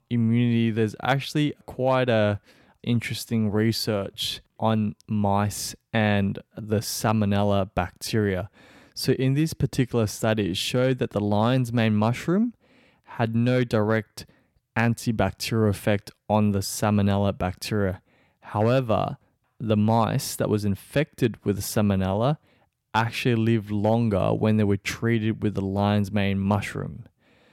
immunity, there's actually quite a interesting research on mice and the Salmonella bacteria. So in this particular study, it showed that the lion's mane mushroom had no direct antibacterial effect on the Salmonella bacteria. However, the mice that was infected with the salmonella actually lived longer when they were treated with the lion's mane mushroom.